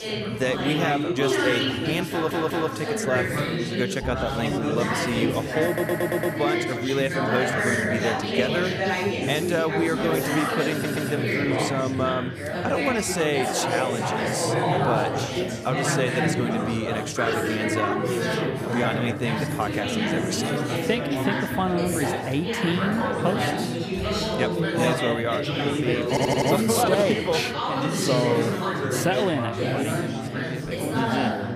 that we have just a handful of tickets left so go check out that link we would love to see you a whole bunch of relay fm hosts are going to be there together and uh, we are going to be putting them through some—I um, don't want to say challenges, but I'll just say that it's going to be an extravaganza beyond anything that podcasting has ever seen. I think. I think the final number is eighteen hosts. Yep, yeah. I think that's where we are. We'll be it's on a stage. Lot of people. So settle in, everybody. It's going to be a big one. Mm-hmm.